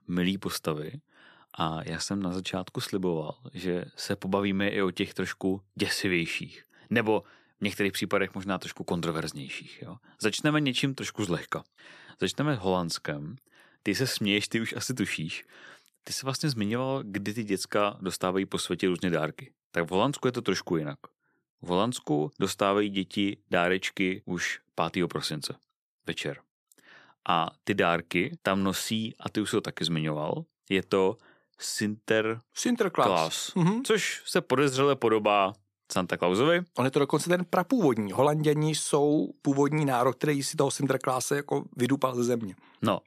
milý postavy a já jsem na začátku sliboval, že se pobavíme i o těch trošku děsivějších nebo v některých případech možná trošku kontroverznějších. Jo? Začneme něčím trošku zlehka. Začneme holandskem. Ty se směješ, ty už asi tušíš. Ty jsi vlastně zmiňoval, kdy ty děcka dostávají po světě různé dárky. Tak v Holandsku je to trošku jinak. V Holandsku dostávají děti dárečky už 5. prosince večer. A ty dárky tam nosí, a ty už to taky zmiňoval, je to Sinter... Sinterklaas. Mm-hmm. což se podezřele podobá. Santa Clausovi. On je to dokonce ten původní. Holanděni jsou původní národ, který si toho Sinterklaase jako vydupal ze země. No